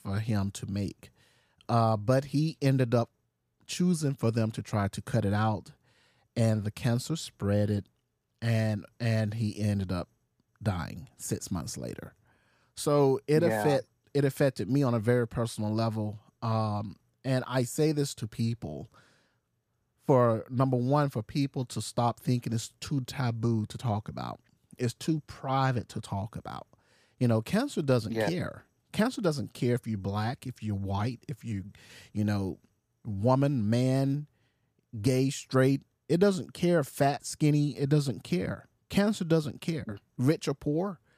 for him to make. Uh, but he ended up choosing for them to try to cut it out and the cancer spread it and and he ended up dying 6 months later. So it yeah. affect, it affected me on a very personal level. Um and I say this to people for number one, for people to stop thinking it's too taboo to talk about. It's too private to talk about. You know, cancer doesn't yeah. care. Cancer doesn't care if you're black, if you're white, if you're, you know, woman, man, gay, straight. It doesn't care, fat, skinny. It doesn't care. Cancer doesn't care, rich or poor.